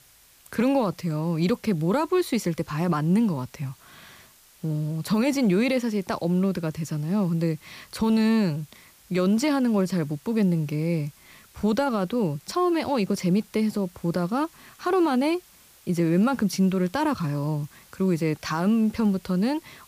그런 것 같아요. 이렇게 몰아볼 수 있을 때 봐야 맞는 것 같아요. 어, 정해진 요일에 사실 딱 업로드가 되잖아요. 근데 저는 연재하는 걸잘못 보겠는 게, 보다가도 처음에 어, 이거 재밌대 해서 보다가 하루 만에 이제 웬만큼 진도를 따라가요 그리고 이제 다음 편부터는